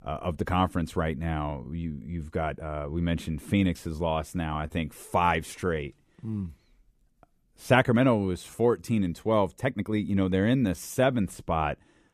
uh, of the conference right now you, you've got uh, we mentioned phoenix's lost now i think five straight mm. sacramento was 14 and 12 technically you know they're in the seventh spot